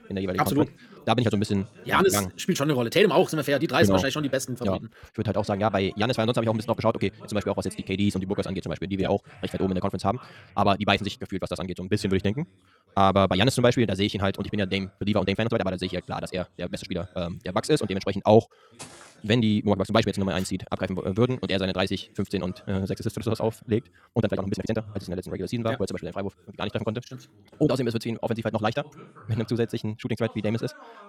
in der jeweiligen Konferenz. Absolut. Conference. Da bin ich halt so ein bisschen. Janis spielt schon eine Rolle. Tatum auch, sind wir fair. Die drei genau. sind wahrscheinlich schon die besten Favoriten. Ja. Ich würde halt auch sagen: Ja, bei Janis, weil ansonsten habe ich auch ein bisschen drauf geschaut, okay, jetzt ja, zum Beispiel auch, was jetzt die KDs und die Bookers angeht, zum Beispiel, die wir ja. auch recht weit oben in der Conference haben. Aber die beißen sich gefühlt, was das angeht. So ein bisschen würde ich denken. Aber bei Janis zum Beispiel, da sehe ich ihn halt, und ich bin ja Dame-Believer und Dame-Fan und so weiter, aber da sehe ich ja halt klar, dass er der beste Spieler ähm, der Bucks ist und dementsprechend auch, wenn die Milwaukee Bucks zum Beispiel jetzt in Nummer 1 sieht, abgreifen äh, würden und er seine 30, 15 und äh, 6 Assists oder sowas auflegt und dann vielleicht auch noch ein bisschen effizienter, als es in der letzten Regular Season war, ja. wo er zum Beispiel seinen Freiwurf irgendwie gar nicht treffen konnte. Stimmt. Und außerdem ist es für ihn offensiv halt noch leichter mit einem zusätzlichen Shooting Threat, wie Damis ist.